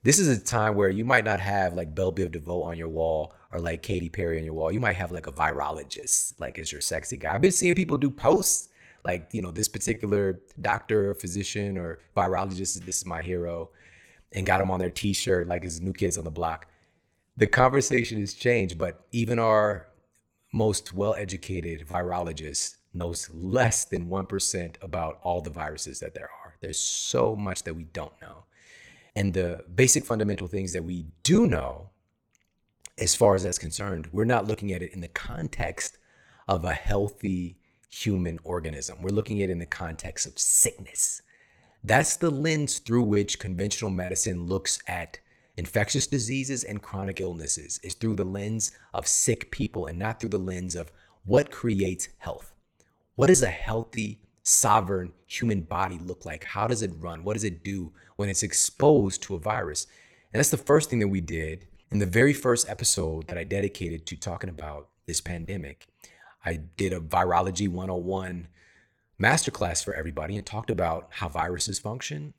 This is a time where you might not have like Belle Biv DeVoe on your wall or like Katy Perry on your wall. You might have like a virologist like as your sexy guy. I've been seeing people do posts like, you know, this particular doctor or physician or virologist. This is my hero and got him on their T-shirt like his new kids on the block. The conversation has changed. But even our most well-educated virologist knows less than 1% about all the viruses that there are. There's so much that we don't know and the basic fundamental things that we do know as far as that's concerned we're not looking at it in the context of a healthy human organism we're looking at it in the context of sickness that's the lens through which conventional medicine looks at infectious diseases and chronic illnesses is through the lens of sick people and not through the lens of what creates health what is a healthy Sovereign human body look like? How does it run? What does it do when it's exposed to a virus? And that's the first thing that we did in the very first episode that I dedicated to talking about this pandemic. I did a virology 101 masterclass for everybody and talked about how viruses function